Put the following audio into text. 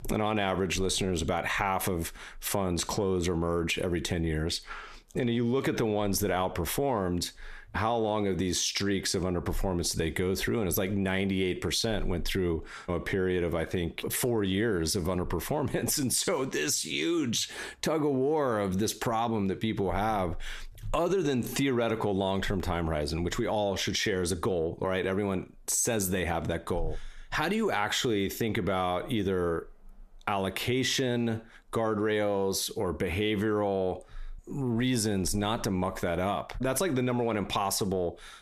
and on average, listeners, about half of funds close or merge every 10 years. And if you look at the ones that outperformed, how long of these streaks of underperformance do they go through? And it's like 98% went through a period of, I think, four years of underperformance. And so, this huge tug of war of this problem that people have, other than theoretical long term time horizon, which we all should share as a goal, right? Everyone says they have that goal. How do you actually think about either allocation guardrails or behavioral reasons not to muck that up? That's like the number one impossible